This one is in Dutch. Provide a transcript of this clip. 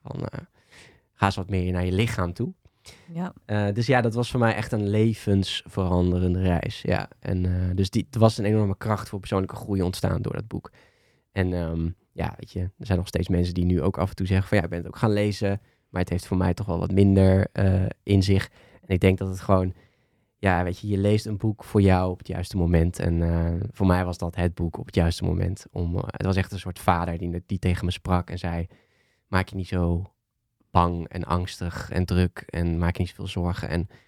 Dan uh, ga ze wat meer naar je lichaam toe. Ja. Uh, dus ja, dat was voor mij echt een levensveranderende reis. Ja. En, uh, dus er was een enorme kracht voor persoonlijke groei ontstaan door dat boek. En um, ja, weet je, er zijn nog steeds mensen die nu ook af en toe zeggen van ja, ik ben het ook gaan lezen. Maar het heeft voor mij toch wel wat minder uh, in zich. En ik denk dat het gewoon, ja weet je, je leest een boek voor jou op het juiste moment. En uh, voor mij was dat het boek op het juiste moment. Om, uh, het was echt een soort vader die, die tegen me sprak en zei, maak je niet zo... Bang en angstig en druk en maak je niet veel zorgen. En